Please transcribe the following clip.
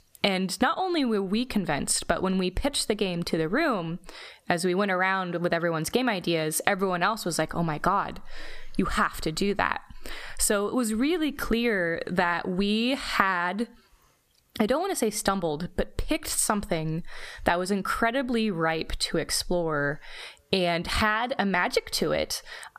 And not only were we convinced, but when we pitched the game to the room, as we went around with everyone's game ideas, everyone else was like, oh my God, you have to do that. So it was really clear that we had I don't want to say stumbled, but picked something that was incredibly ripe to explore and had a magic to it